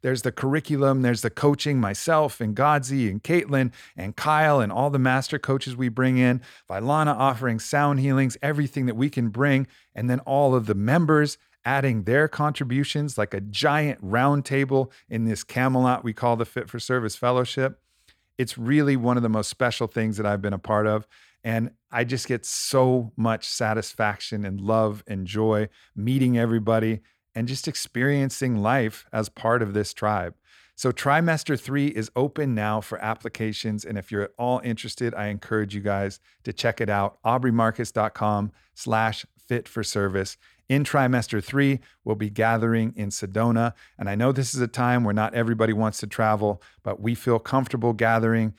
there's the curriculum, there's the coaching myself and Godsey and Caitlin and Kyle and all the master coaches we bring in, Vailana offering sound healings, everything that we can bring. And then all of the members adding their contributions like a giant round table in this Camelot we call the Fit for Service Fellowship. It's really one of the most special things that I've been a part of. And I just get so much satisfaction and love and joy meeting everybody and just experiencing life as part of this tribe. So Trimester 3 is open now for applications. And if you're at all interested, I encourage you guys to check it out. Aubreymarcus.com slash fit for service. In trimester three, we'll be gathering in Sedona. And I know this is a time where not everybody wants to travel, but we feel comfortable gathering